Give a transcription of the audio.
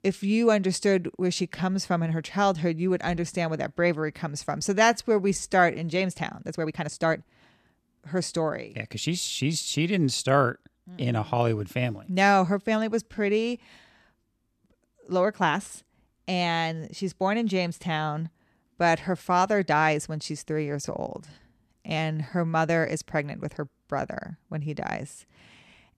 if you understood where she comes from in her childhood, you would understand where that bravery comes from. So that's where we start in Jamestown. That's where we kind of start her story. Yeah, because she's she's she didn't start in a Hollywood family. No, her family was pretty lower class and she's born in Jamestown, but her father dies when she's three years old. And her mother is pregnant with her brother when he dies.